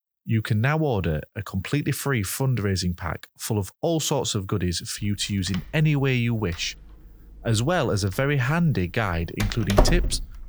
You can now order a completely free fundraising pack full of all sorts of goodies for you to use in any way you wish, as well as a very handy guide including tips.